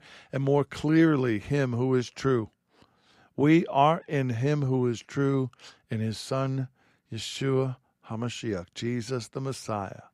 and more clearly him who is true we are in him who is true and his son yeshua hamashiach jesus the messiah